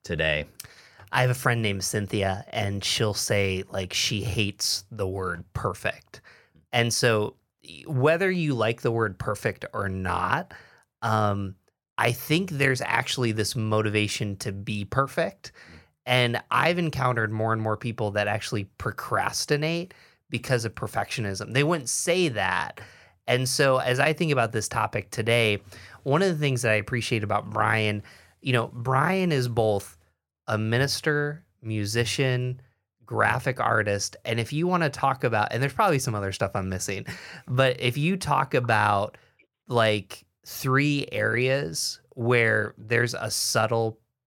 today. I have a friend named Cynthia, and she'll say, like, she hates the word perfect. And so, whether you like the word perfect or not, um, I think there's actually this motivation to be perfect. And I've encountered more and more people that actually procrastinate because of perfectionism. They wouldn't say that. And so, as I think about this topic today, one of the things that I appreciate about Brian, you know, Brian is both. A minister, musician, graphic artist. And if you want to talk about, and there's probably some other stuff I'm missing, but if you talk about like three areas where there's a subtle